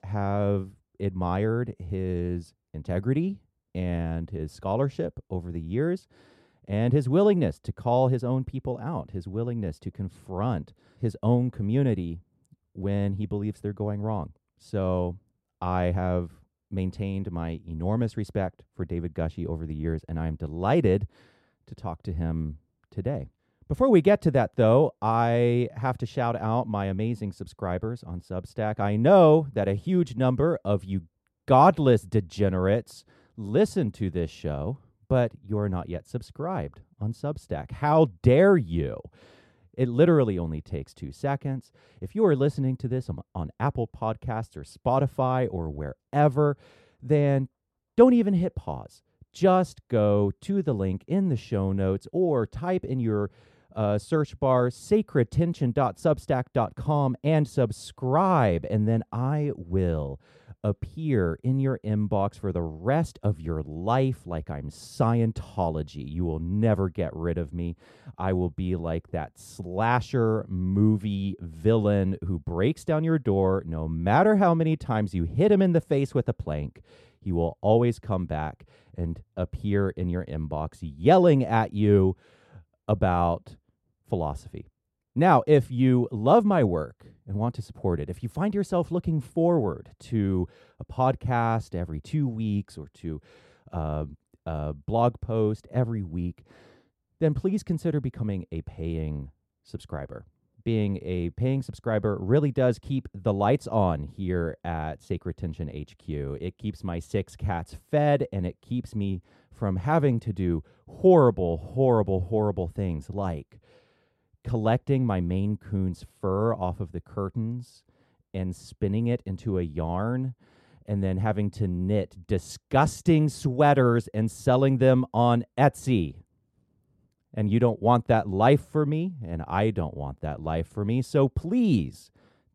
have admired his integrity and his scholarship over the years. And his willingness to call his own people out, his willingness to confront his own community when he believes they're going wrong. So I have maintained my enormous respect for David Gushy over the years, and I'm delighted to talk to him today. Before we get to that, though, I have to shout out my amazing subscribers on Substack. I know that a huge number of you godless degenerates listen to this show. But you're not yet subscribed on Substack. How dare you? It literally only takes two seconds. If you are listening to this on Apple Podcasts or Spotify or wherever, then don't even hit pause. Just go to the link in the show notes or type in your uh, search bar sacredtension.substack.com and subscribe. And then I will appear in your inbox for the rest of your life like I'm Scientology. You will never get rid of me. I will be like that slasher movie villain who breaks down your door. No matter how many times you hit him in the face with a plank, he will always come back and appear in your inbox yelling at you about. Philosophy. Now, if you love my work and want to support it, if you find yourself looking forward to a podcast every two weeks or to uh, a blog post every week, then please consider becoming a paying subscriber. Being a paying subscriber really does keep the lights on here at Sacred Tension HQ. It keeps my six cats fed and it keeps me from having to do horrible, horrible, horrible things like collecting my main coon's fur off of the curtains and spinning it into a yarn and then having to knit disgusting sweaters and selling them on etsy and you don't want that life for me and i don't want that life for me so please